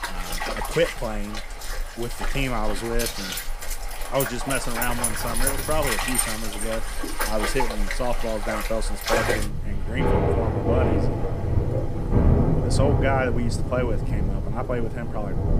um, I quit playing with the team I was with, and I was just messing around one summer. It was probably a few summers ago. I was hitting softballs down at Felson's Park in, in Greenfield with one of our buddies, and um, this old guy that we used to play with came up, and I played with him